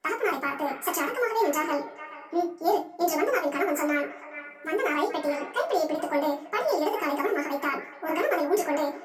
தகப்பனாரை பார்த்து சற்று அடக்கமாகவே நின்றார்கள் ம் ஏறு என்று வந்தனாவின் கணவன் சொன்னான் வந்தனா ரயில் பெட்டியில் கைப்பிடியை பிடித்து கொண்டு படியில் இடது காலை கவனமாக வைத்தால் ஒரு கணம் அதில் ஊன்றிக்கொண்டு